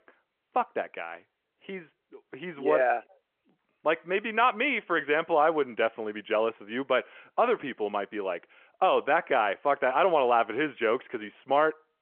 fuck that guy. He's he's what yeah. like maybe not me for example, I wouldn't definitely be jealous of you, but other people might be like, "Oh, that guy, fuck that. I don't want to laugh at his jokes cuz he's smart,